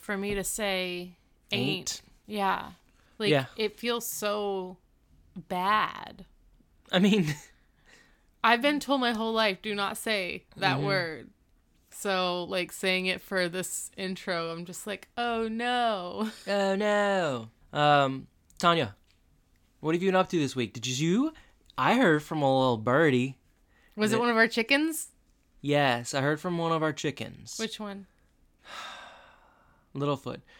for me to say ain't. ain't. Yeah. Like yeah. it feels so bad. I mean, I've been told my whole life do not say that mm-hmm. word. So like saying it for this intro, I'm just like, oh no. Oh no. Um Tanya, what have you been up to this week? Did you I heard from a little birdie. Is Was it, it one of our chickens? Yes, I heard from one of our chickens. Which one? Littlefoot.